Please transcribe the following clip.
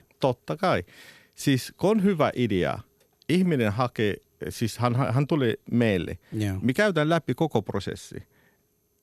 Totta kai. Siis kun on hyvä idea, ihminen hakee, siis hän, hän tuli meille. Joo. Me käydään läpi koko prosessi.